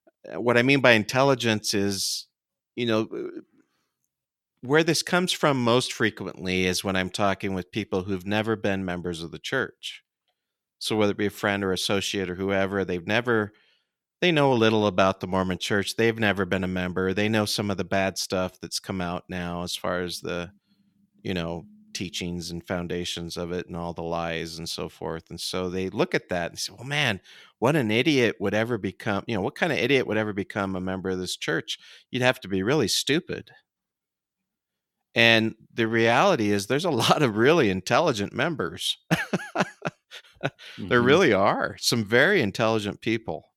What I mean by intelligence is, you know, Where this comes from most frequently is when I'm talking with people who've never been members of the church. So, whether it be a friend or associate or whoever, they've never, they know a little about the Mormon church. They've never been a member. They know some of the bad stuff that's come out now as far as the, you know, teachings and foundations of it and all the lies and so forth. And so they look at that and say, well, man, what an idiot would ever become? You know, what kind of idiot would ever become a member of this church? You'd have to be really stupid. And the reality is, there's a lot of really intelligent members. there mm-hmm. really are some very intelligent people